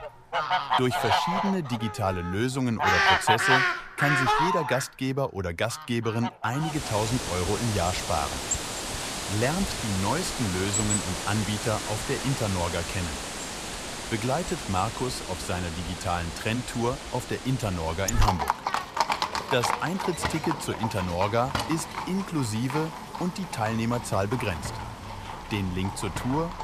Durch verschiedene digitale Lösungen oder Prozesse kann sich jeder Gastgeber oder Gastgeberin einige tausend Euro im Jahr sparen. Lernt die neuesten Lösungen und Anbieter auf der Internorga kennen. Begleitet Markus auf seiner digitalen Trendtour auf der Internorga in Hamburg das eintrittsticket zur internorga ist inklusive und die teilnehmerzahl begrenzt den link zur tour